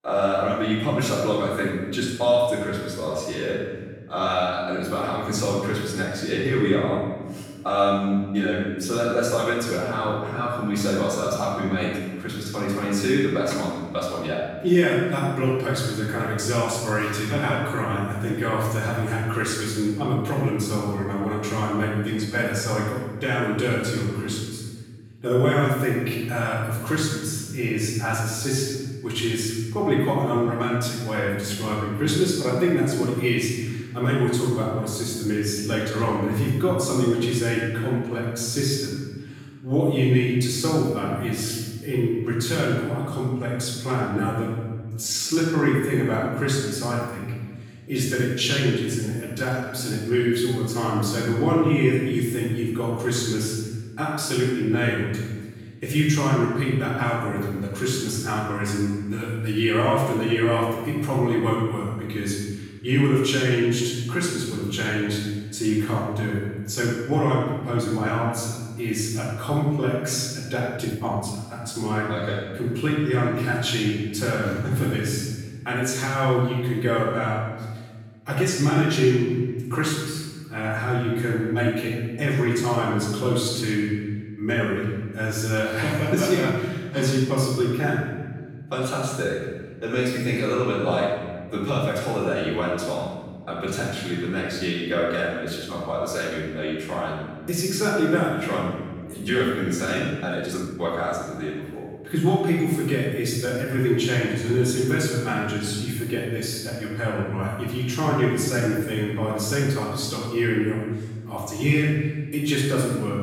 Uh, I remember you published that blog, I think, just after Christmas last year, uh, and it was about how we can solve Christmas next year. Here we are, um, you know. So let, let's dive into it. How, how can we save ourselves? How can we make Christmas twenty twenty two the best one, best one yet? Yeah, that blog post was a kind of exasperated outcry. I think after having had Christmas, and I'm a problem solver, and I want to try and make things better. So I got down and dirty on Christmas. Now, the way I think uh, of Christmas is as a system, which is probably quite an unromantic way of describing Christmas, but I think that's what it is. And maybe we'll talk about what a system is later on. But if you've got something which is a complex system, what you need to solve that is in return, quite a complex plan. Now, the slippery thing about Christmas, I think, is that it changes and it adapts and it moves all the time. So the one year that you think you've got Christmas, absolutely nailed if you try and repeat that algorithm the christmas algorithm the the year after and the year after it probably won't work because you will have changed christmas will have changed so you can't do it so what i'm proposing my answer is a complex adaptive answer that's my okay. completely uncatchy term for this and it's how you can go about i guess managing christmas uh, how you can make it Every time, as close to merry as uh, as you as you possibly can. Fantastic! It makes me think a little bit like the perfect holiday you went on, and potentially the next year you go again, and it's just not quite the same, even though you try and. It's exactly that you try and do everything the same, and it just doesn't work out as it did the year before. Because what people forget is that everything changes, and as investment managers, you forget this at your peril. Right? If you try and do the same thing and buy the same type of stock year in year after year. It just doesn't work